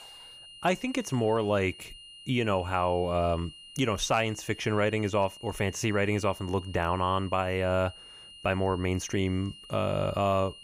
I think it's more like, you know, how, um, you know, science fiction writing is off or fantasy writing is often looked down on by, uh, by more mainstream uh,